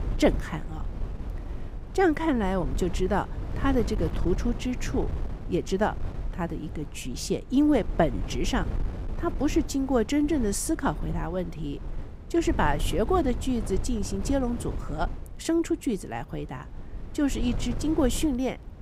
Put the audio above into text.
震撼啊、哦！这样看来，我们就知道它的这个突出之处，也知道它的一个局限，因为本质上它不是经过真正的思考回答问题，就是把学过的句子进行接龙组合。生出句子来回答，就是一只经过训练